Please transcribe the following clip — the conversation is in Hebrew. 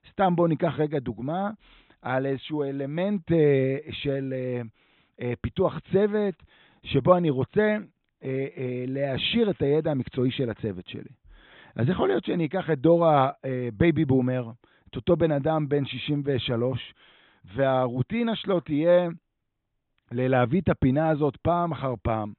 סתם בואו ניקח רגע דוגמה על איזשהו אלמנט של פיתוח צוות. שבו אני רוצה אה, אה, להעשיר את הידע המקצועי של הצוות שלי. אז יכול להיות שאני אקח את דור הבייבי בומר, את אותו בן אדם בן 63, והרוטינה שלו תהיה ללהביא את הפינה הזאת פעם אחר פעם.